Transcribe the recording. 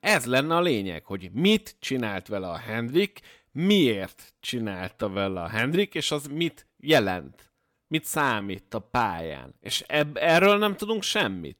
ez lenne a lényeg, hogy mit csinált vele a Hendrik, miért csinálta vele a Hendrik, és az mit jelent. Mit számít a pályán. És ebb, erről nem tudunk semmit.